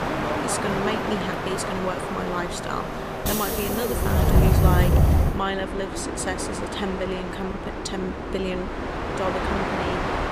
It's going to make me happy. It's going to work for my lifestyle. There might be another founder who's like, my level of success is a 10 billion comp, 10 billion dollar company